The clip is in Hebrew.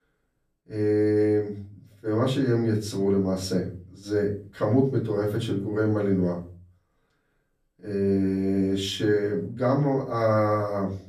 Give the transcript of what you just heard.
ומה שהם יצרו למעשה זה כמות מטורפת של גורם מלינואה שגם